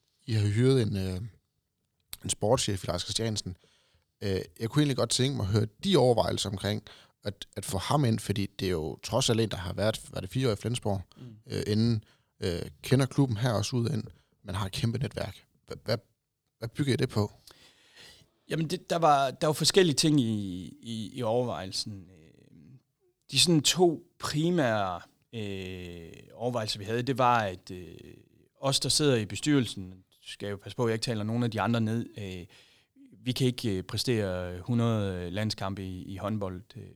I har hyret en, en sportschef i Lars Christiansen. Øh, jeg kunne egentlig godt tænke mig at høre de overvejelser omkring, at, at få ham ind, fordi det er jo trods alt er en, der har været, var det fire år i Flensborg, mm. æ, inden øh, kender klubben her også ud, man har et kæmpe netværk. Hvad bygger I det på? Jamen, det, der var der var forskellige ting i, i, i overvejelsen. De sådan to primære øh, overvejelser, vi havde, det var, at øh, os, der sidder i bestyrelsen, du skal jo passe på, at jeg ikke taler nogen af de andre ned. Øh, vi kan ikke præstere 100 landskampe i, i håndbold.